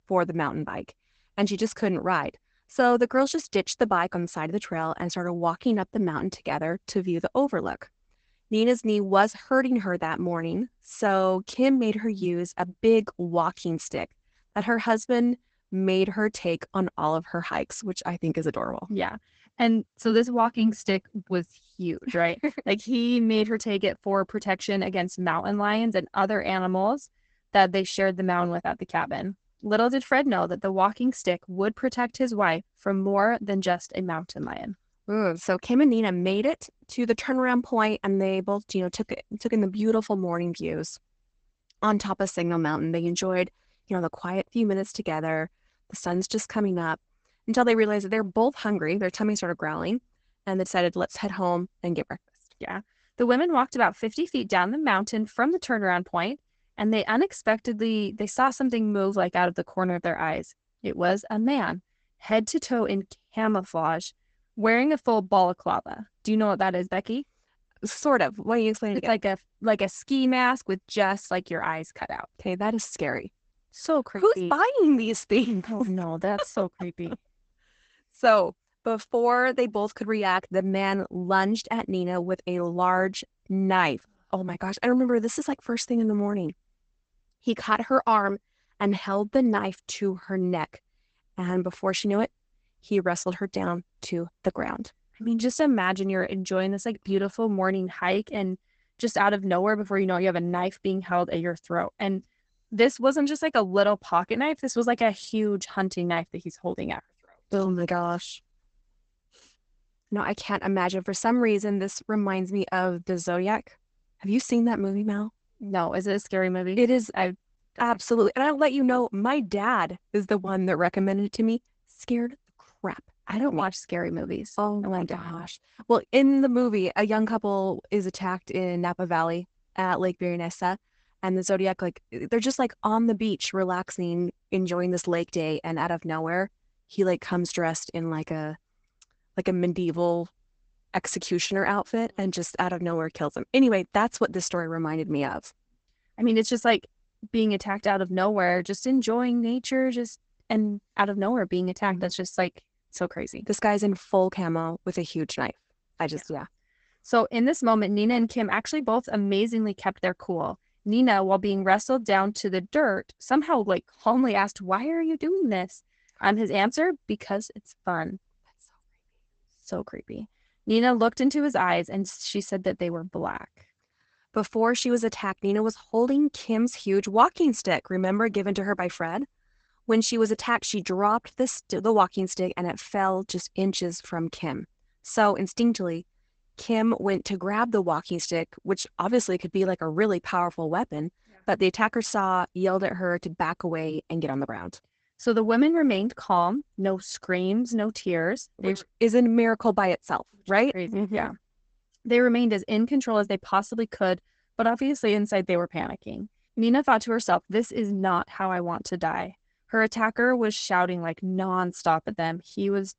for the mountain bike and she just couldn't ride so the girls just ditched the bike on the side of the trail and started walking up the mountain together to view the overlook nina's knee was hurting her that morning so kim made her use a big walking stick that her husband made her take on all of her hikes which i think is adorable yeah and so this walking stick was huge right like he made her take it for protection against mountain lions and other animals that they shared the mountain with at the cabin. Little did Fred know that the walking stick would protect his wife from more than just a mountain lion. Mm. So, Kim and Nina made it to the turnaround point and they both, you know, took, it, took in the beautiful morning views on top of Signal Mountain. They enjoyed, you know, the quiet few minutes together. The sun's just coming up until they realized that they're both hungry. Their tummies of growling and they decided, let's head home and get breakfast. Yeah. The women walked about 50 feet down the mountain from the turnaround point. And they unexpectedly they saw something move like out of the corner of their eyes. It was a man head to toe in camouflage, wearing a full balaclava. Do you know what that is, Becky? Sort of. what do you explain it? It's again? like a like a ski mask with just like your eyes cut out. okay, That is scary. So creepy. Who's buying these things? Oh no, that's so creepy. So before they both could react, the man lunged at Nina with a large knife. Oh my gosh, I remember this is like first thing in the morning. He caught her arm and held the knife to her neck. And before she knew it, he wrestled her down to the ground. I mean, just imagine you're enjoying this like beautiful morning hike, and just out of nowhere, before you know it, you have a knife being held at your throat. And this wasn't just like a little pocket knife. This was like a huge hunting knife that he's holding at her throat. Oh my gosh. No, I can't imagine. For some reason, this reminds me of the Zodiac. Have you seen that movie, Mal? No, is it a scary movie? It is I absolutely and I'll let you know, my dad is the one that recommended it to me. Scared the crap. I don't I watch mean... scary movies. Oh, oh my gosh. gosh. Well, in the movie, a young couple is attacked in Napa Valley at Lake Berenessa and the Zodiac like they're just like on the beach relaxing, enjoying this lake day, and out of nowhere, he like comes dressed in like a like a medieval executioner outfit and just out of nowhere kills him anyway that's what this story reminded me of i mean it's just like being attacked out of nowhere just enjoying nature just and out of nowhere being attacked that's just like so crazy this guy's in full camo with a huge knife i just yeah, yeah. so in this moment nina and kim actually both amazingly kept their cool nina while being wrestled down to the dirt somehow like calmly asked why are you doing this i'm um, his answer because it's fun that's so creepy so creepy Nina looked into his eyes and she said that they were black. Before she was attacked Nina was holding Kim's huge walking stick remember given to her by Fred. When she was attacked she dropped the st- the walking stick and it fell just inches from Kim. So instinctively Kim went to grab the walking stick which obviously could be like a really powerful weapon yeah. but the attacker saw yelled at her to back away and get on the ground so the women remained calm no screams no tears they, which is a miracle by itself right crazy. Mm-hmm. yeah they remained as in control as they possibly could but obviously inside they were panicking nina thought to herself this is not how i want to die her attacker was shouting like non-stop at them he was